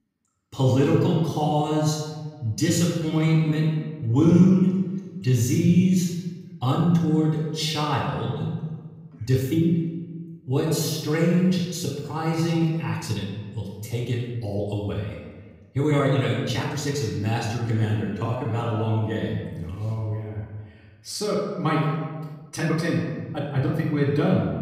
political cause, Disappointment, wound, disease, untoward child, defeat. What strange, surprising accident will take it all away? Here we are, you know, chapter six of Master and Commander. Talk about a long game. Oh, yeah. So, Mike, 10 books in, I, I don't think we're done